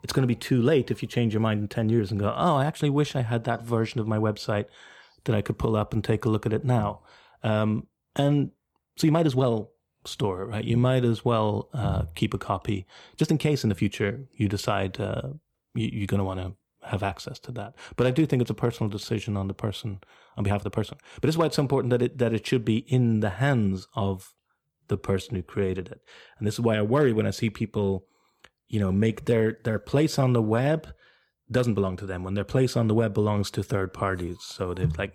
it's going to be too late if you change your mind in 10 years and go, Oh, I actually wish I had that version of my website that I could pull up and take a look at it now. Um, and so you might as well. Store right. You might as well uh, keep a copy, just in case. In the future, you decide uh, you, you're going to want to have access to that. But I do think it's a personal decision on the person, on behalf of the person. But this is why it's so important that it that it should be in the hands of the person who created it. And this is why I worry when I see people, you know, make their their place on the web doesn't belong to them. When their place on the web belongs to third parties. So they're